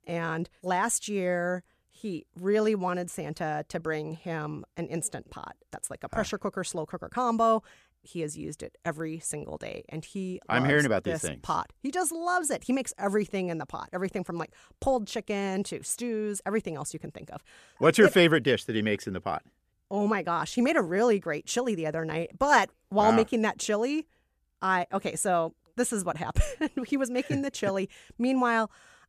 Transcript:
and last year he really wanted santa to bring him an instant pot that's like a pressure uh. cooker slow cooker combo he has used it every single day. and he loves I'm hearing about this thing pot. He just loves it. He makes everything in the pot, everything from like pulled chicken to stews, everything else you can think of. What's your it, favorite dish that he makes in the pot? Oh my gosh. He made a really great chili the other night, but while wow. making that chili, I okay, so this is what happened. he was making the chili. Meanwhile,